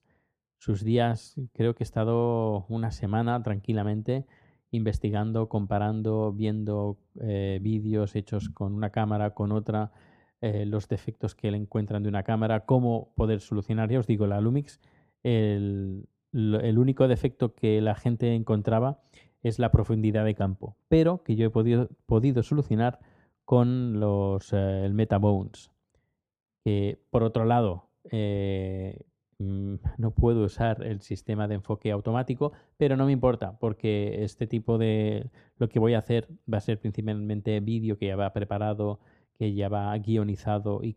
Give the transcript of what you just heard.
Sus días, creo que he estado una semana tranquilamente. Investigando, comparando, viendo eh, vídeos hechos con una cámara, con otra, eh, los defectos que le encuentran de una cámara, cómo poder solucionar. Ya os digo, la Lumix, el, el único defecto que la gente encontraba es la profundidad de campo, pero que yo he podido, podido solucionar con los, eh, el MetaBones, que eh, por otro lado. Eh, no puedo usar el sistema de enfoque automático pero no me importa porque este tipo de lo que voy a hacer va a ser principalmente vídeo que ya va preparado que ya va guionizado y